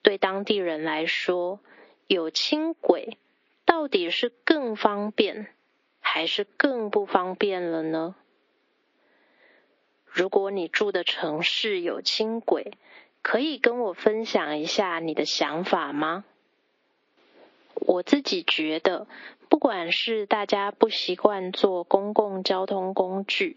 对当地人来说，有轻轨到底是更方便还是更不方便了呢？如果你住的城市有轻轨，可以跟我分享一下你的想法吗？我自己觉得，不管是大家不习惯坐公共交通工具。